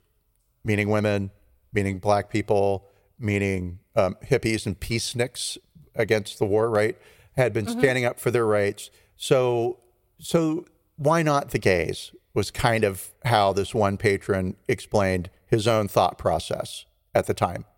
meaning women, meaning black people, meaning um, hippies and peaceniks against the war right had been mm-hmm. standing up for their rights so so why not the gays was kind of how this one patron explained his own thought process at the time